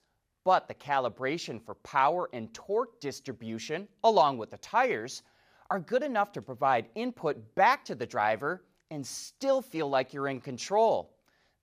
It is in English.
But the calibration for power and torque distribution, along with the tires, are good enough to provide input back to the driver and still feel like you're in control.